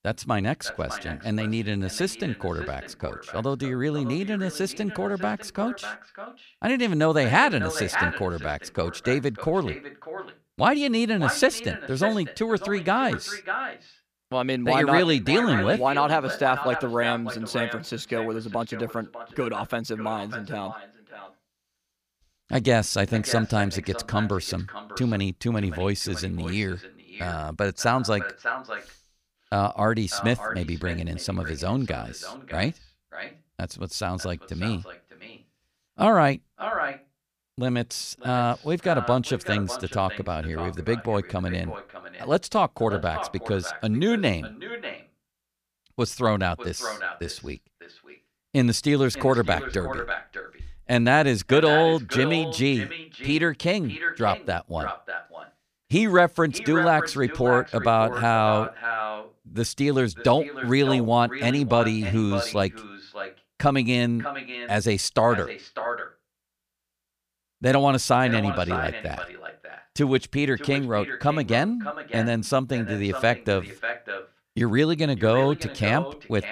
That's my next question. And they need an assistant quarterbacks coach. Although do you really need an assistant quarterbacks coach? I didn't even know they had an assistant quarterbacks coach, David Corley. Why do you need an assistant? There's only two or three guys. Well, I mean, that why are really dealing with? Why not have a staff like the Rams in San Francisco where there's a bunch of different good offensive minds in town? I guess I think sometimes it gets cumbersome. Too many, too many voices in the ear. Uh, but it sounds like uh, Artie Smith may be bringing in some of his own guys, right? That's what it sounds like to me. All right. Limits. Uh, we've got a bunch of things to talk about here. We have the big boy coming in. Let's talk quarterbacks because a new name was thrown out this, this week in the Steelers quarterback derby, and that is good old Jimmy G. Peter King dropped that one. He referenced Dulac's report about how – the Steelers don't really want anybody who's like coming in as a starter. They don't want to sign anybody like that. To which Peter King wrote, Come again. And then something to the effect of, You're really going to go to camp with